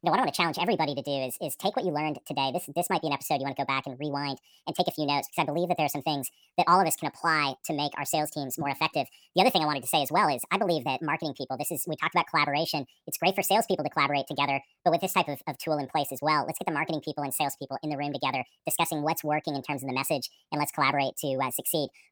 you know, what I want to challenge everybody to do is, is take what you learned today. This this might be an episode you want to go back and rewind and take a few notes because I believe that there are some things that all of us can apply to make our sales teams more effective. The other thing I wanted to say as well is I believe that marketing people, this is we talked about collaboration. It's great for salespeople to collaborate together, but with this type of, of tool in place as well, let's get the marketing people and salespeople in the room together. Discussing what's working in terms of the message, and let's collaborate to uh, succeed.